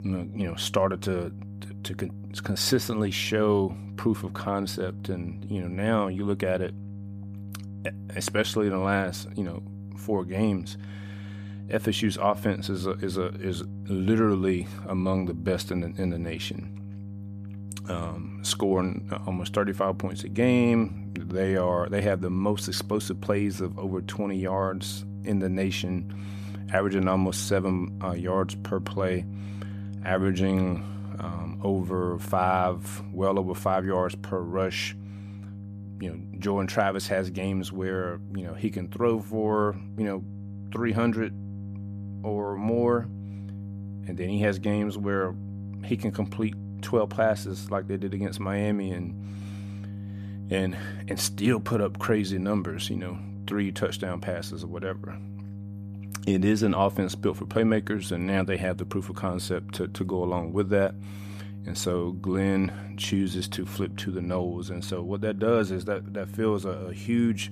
You know, started to, to to consistently show proof of concept, and you know now you look at it, especially in the last you know four games, FSU's offense is a is a is literally among the best in the in the nation, um, scoring almost thirty five points a game. They are they have the most explosive plays of over twenty yards in the nation, averaging almost seven uh, yards per play. Averaging um, over five, well over five yards per rush. You know, Joe and Travis has games where you know he can throw for you know three hundred or more, and then he has games where he can complete twelve passes like they did against Miami, and and and still put up crazy numbers. You know, three touchdown passes or whatever it is an offense built for playmakers and now they have the proof of concept to, to go along with that. And so Glenn chooses to flip to the nose. And so what that does is that that fills a, a huge